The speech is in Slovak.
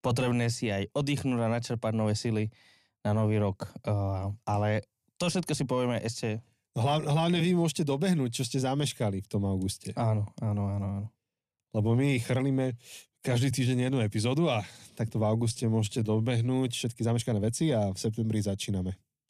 potrebné si aj oddychnúť a načerpať nové sily na nový rok, ale to všetko si povieme ešte... Hlavne, vy môžete dobehnúť, čo ste zameškali v tom auguste. Áno, áno, áno, áno. Lebo my ich každý týždeň jednu epizódu a takto v auguste môžete dobehnúť všetky zameškané veci a v septembri začíname.